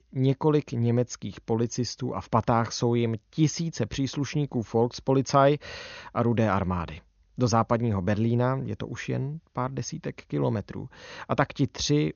několik německých policistů a v patách jsou jim tisíce příslušníků Volkspolizei a rudé armády do západního Berlína, je to už jen pár desítek kilometrů. A tak ti tři